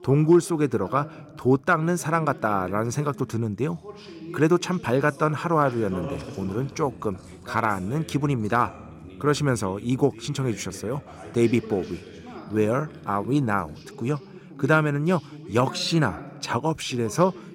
동굴 속에 들어가 도 닦는 사람 같다라는 생각도 드는데요. 그래도 참 밝았던 하루하루였는데 오늘은 조금 가라앉는 기분입니다. 그러시면서 이곡 신청해 주셨어요. 데이비드 보위. Where are we now 듣고요. 그다음에는요. 역시나 작업실에서